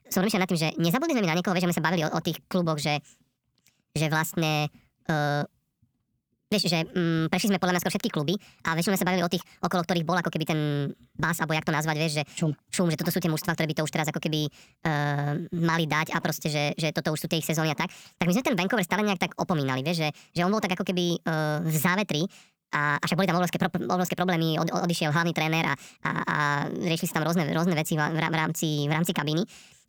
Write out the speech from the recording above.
som rozmýšľal nad tým, že nezabudli sme mi na niekoho, že sme sa bavili o, o tých kluboch, že, že vlastne... Uh, vieš, že um, prešli sme podľa mňa skoro všetky kluby a väčšinou sme sa bavili o tých okolo, ktorých bol ako keby ten bás alebo jak to nazvať, vieš, že... Šum, šum že toto sú tie mužstva, ktoré by to už teraz ako keby... Uh, mali dať a proste, že, že toto už sú tie ich sezóny a tak. Tak my sme ten Vancouver stále nejak tak opomínali. Vieš, že, že on bol tak ako keby uh, v závetri a, a však boli tam obrovské, pro, obrovské problémy, od, odišiel hlavný tréner a, a, a riešili sa tam rôzne, rôzne veci v rámci, v rámci kabíny.